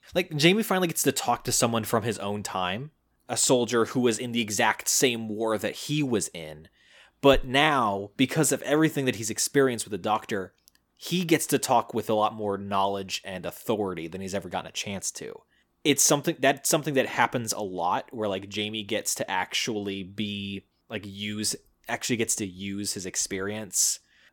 like jamie finally gets to talk to someone from his own time a soldier who was in the exact same war that he was in but now, because of everything that he's experienced with the Doctor, he gets to talk with a lot more knowledge and authority than he's ever gotten a chance to. It's something that's something that happens a lot, where like Jamie gets to actually be like use, actually gets to use his experience